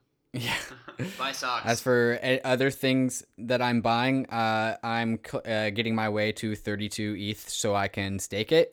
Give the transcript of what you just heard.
yeah, buy socks. As for a- other things that I'm buying, uh, I'm cl- uh, getting my way to 32 ETH so I can stake it.